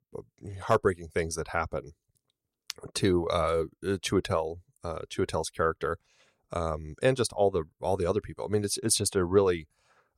heartbreaking things that happen to uh to Attell, uh to Attell's character um and just all the all the other people i mean it's it's just a really